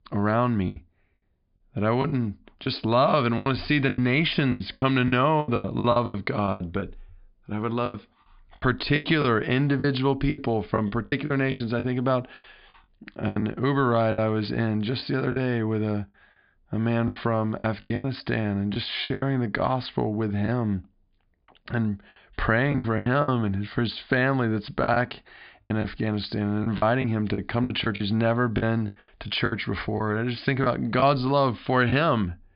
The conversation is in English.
around me, that I wouldn't just love and want to see the nations come to know the love of God, but that I would love particular individual people from particular nations. I think about an Uber ride I was in just the other day with a. A man from Afghanistan and just sharing the gospel with him and praying for him and for his family that's back in Afghanistan and inviting him to come to church. He's never been to church before. And I just think about God's love for him,